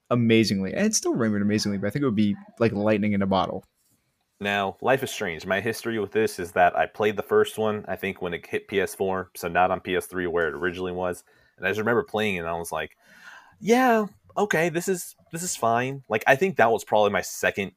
amazingly. And it's still remembered amazingly, but I think it would be like lightning in a bottle. Now, Life is Strange. My history with this is that I played the first one, I think, when it hit PS4, so not on PS3 where it originally was. And I just remember playing it and I was like, Yeah, okay, this is this is fine. Like I think that was probably my second